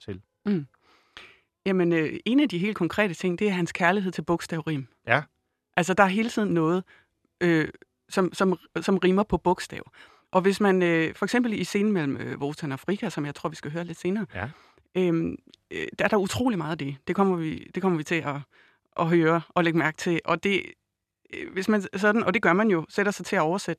til? Mm. Jamen, øh, en af de helt konkrete ting, det er hans kærlighed til bogstavrim. Ja. Altså, der er hele tiden noget, øh, som, som, som, som rimer på bogstav. Og hvis man øh, for eksempel i scenen mellem øh, Votan og Frika, som jeg tror, vi skal høre lidt senere, ja. øh, der er der utrolig meget af det. Det kommer vi, det kommer vi til at, at høre og lægge mærke til, og det hvis man sådan, og det gør man jo, sætter sig til at